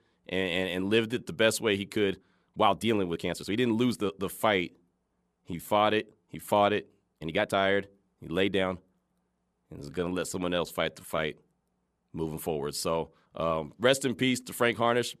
and, and, and lived it the best way he could while dealing with cancer. So he didn't lose the, the fight. He fought it, he fought it, and he got tired, he laid down, and was gonna let someone else fight the fight moving forward. So um, rest in peace to Frank Harnish,